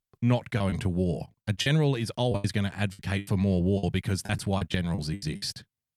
not going to war a general is always going to advocate for more war because that's why generals exist